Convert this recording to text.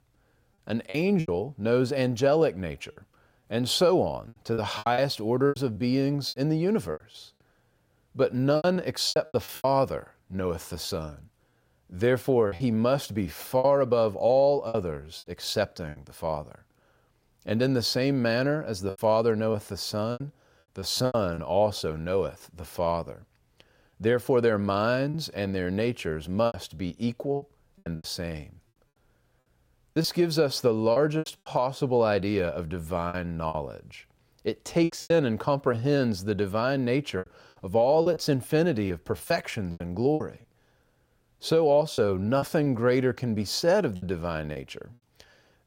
An angel knows angelic nature, and so on to the highest orders of beings in the universe. But none except the Father knoweth the Son. Therefore, he must be far above all others excepting the Father. And in the same manner as the Father knoweth the Son, the Son also knoweth the Father. Therefore their minds and their natures must be equal and the same. This gives us the largest possible idea of divine knowledge. It takes in and comprehends the divine nature of all its infinity of perfections and glory. So also, nothing greater can be said of the divine nature.